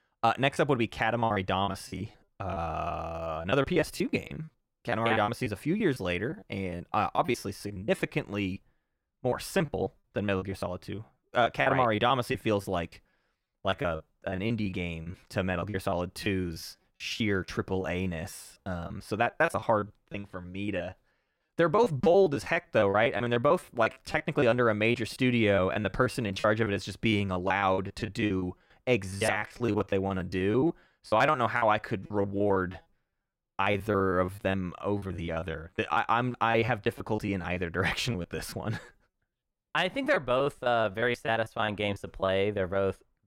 Uh, next up would be Katamari Damacy, uh, another PS2 game. Katamari yeah. Damacy is a few years later and uh, obviously significantly more simple than Metal Gear Solid Two. Uh, Katamari right. Damacy feels like like a an indie game to Metal Gear Solid 2's sheer triple A ness. Um, so that that's a hard thing for me to they're both bold as heck though right i mean they're both like technically under a major studio and the person in charge of it is just being allowed to do exactly yeah. what they want to do so i don't know how i could reward either of them over the other i, I'm, I have difficulty in either direction with this one i think they're both uh, very satisfying games to play they're both